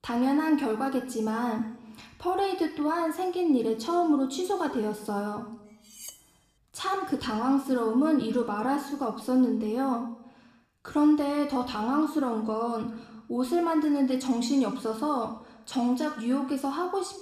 당연한 결과겠지만 퍼레이드 또한 생긴 일에 처음으로 취소가 되었어요. 참그 당황스러움은 이루 말할 수가 없었는데요. 그런데 더 당황스러운 건 옷을 만드는 데 정신이 없어서 정작 뉴욕에서 하고